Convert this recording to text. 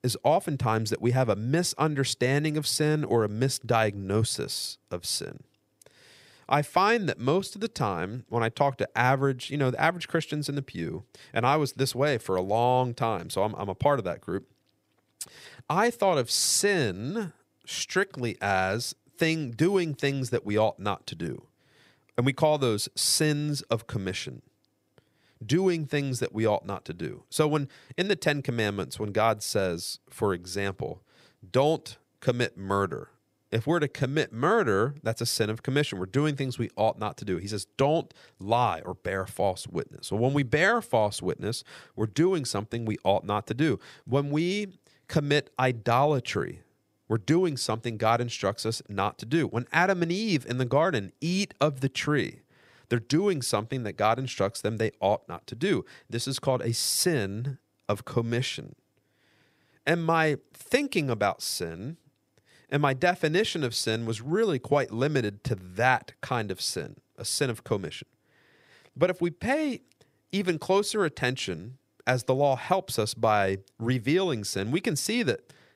is oftentimes that we have a misunderstanding of sin or a misdiagnosis of sin. I find that most of the time when I talk to average, you know, the average Christians in the pew, and I was this way for a long time, so I'm, I'm a part of that group, I thought of sin strictly as thing doing things that we ought not to do, and we call those sins of commission. Doing things that we ought not to do. So, when in the Ten Commandments, when God says, for example, don't commit murder, if we're to commit murder, that's a sin of commission. We're doing things we ought not to do. He says, don't lie or bear false witness. So, when we bear false witness, we're doing something we ought not to do. When we commit idolatry, we're doing something God instructs us not to do. When Adam and Eve in the garden eat of the tree, they're doing something that God instructs them they ought not to do. This is called a sin of commission. And my thinking about sin and my definition of sin was really quite limited to that kind of sin, a sin of commission. But if we pay even closer attention, as the law helps us by revealing sin, we can see that